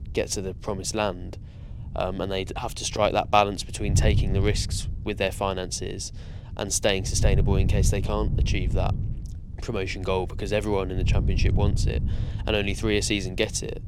get to the promised land. Um, and they have to strike that balance between taking the risks with their finances and staying sustainable in case they can't achieve that promotion goal because everyone in the championship wants it and only three a season get it